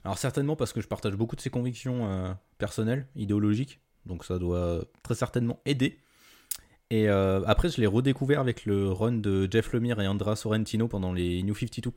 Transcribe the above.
alors certainement parce que je partage beaucoup de ses convictions euh, personnelles idéologiques donc ça doit euh, très certainement aider et euh, après je l'ai redécouvert avec le run de Jeff Lemire et Andra Sorrentino pendant les New 52